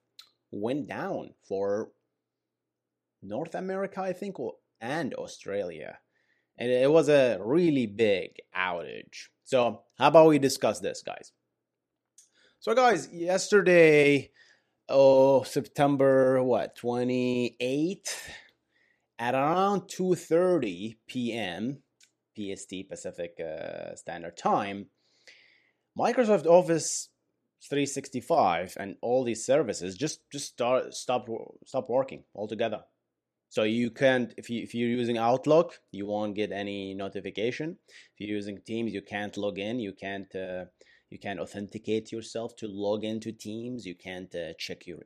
went down for North America, I think, and Australia. And it was a really big outage. So, how about we discuss this, guys? So, guys, yesterday, oh, September what? 28th, at around 2:30 p.m. PST Pacific uh, standard time Microsoft Office 365 and all these services just just start stop stop working altogether so you can't if you, if you're using Outlook you won't get any notification if you're using Teams you can't log in you can't uh, you can't authenticate yourself to log into Teams, you can't uh, check your